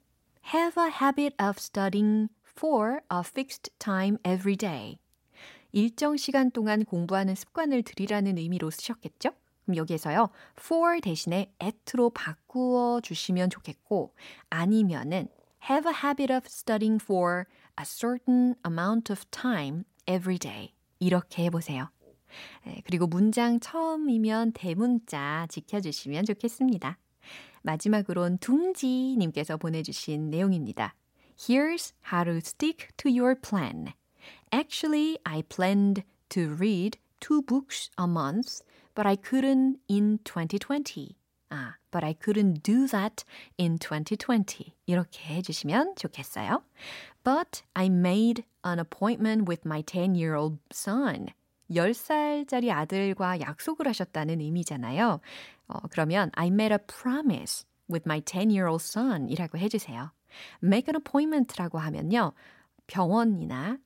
have a habit of studying for a fixed time every day. 일정 시간 동안 공부하는 습관을 들이라는 의미로 쓰셨겠죠? 그럼 여기에서요. for 대신에 at로 바꾸어 주시면 좋겠고 아니면은 have a habit of studying for a certain amount of time every day. 이렇게 해 보세요. 그리고 문장 처음이면 대문자 지켜주시면 좋겠습니다. 마지막으론 둥지님께서 보내주신 내용입니다. Here's how to stick to your plan. Actually, I planned to read two books a month, but I couldn't in 2020. Ah, but I couldn't do that in 2020. 이렇게 해주시면 좋겠어요. But I made an appointment with my 10-year-old son. 10살짜리 아들과 약속을 하셨다는 의미잖아요. 어, 그러면, I made a promise with my 10-year-old son 이라고 해주세요. Make an appointment 라고 하면요. 병원이나